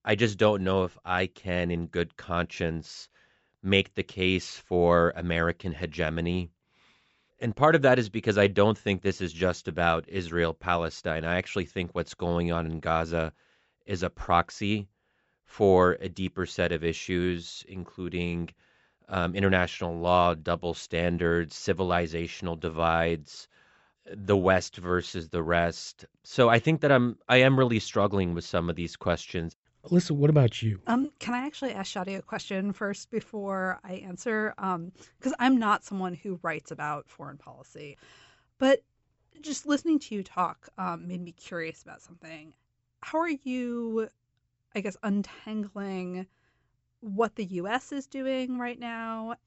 I just don't know if I can, in good conscience, make the case for American hegemony. And part of that is because I don't think this is just about Israel Palestine. I actually think what's going on in Gaza is a proxy for a deeper set of issues, including. Um, international law, double standards, civilizational divides, the West versus the rest. So I think that I'm I am really struggling with some of these questions. Alyssa, what about you? Um, can I actually ask Shadi a question first before I answer? Because um, I'm not someone who writes about foreign policy, but just listening to you talk um, made me curious about something. How are you? I guess untangling. What the U.S. is doing right now